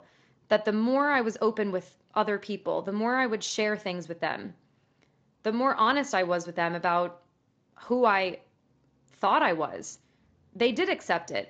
that the more I was open with other people, the more I would share things with them, the more honest I was with them about who I thought I was. They did accept it.